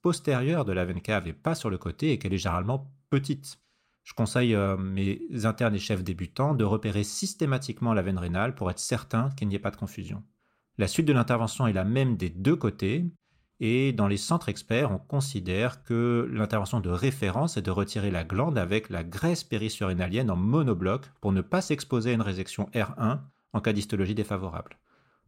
postérieure de la veine cave et pas sur le côté et qu'elle est généralement petite. Je conseille mes internes et chefs débutants de repérer systématiquement la veine rénale pour être certain qu'il n'y ait pas de confusion. La suite de l'intervention est la même des deux côtés. Et dans les centres experts, on considère que l'intervention de référence est de retirer la glande avec la graisse périssurinalienne en monobloc pour ne pas s'exposer à une résection R1 en cas d'histologie défavorable.